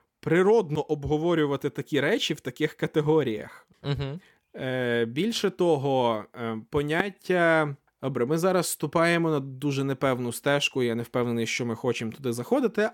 природно обговорювати такі речі в таких категоріях. Uh-huh. Більше того, поняття. Добре, ми зараз вступаємо на дуже непевну стежку, я не впевнений, що ми хочемо туди заходити,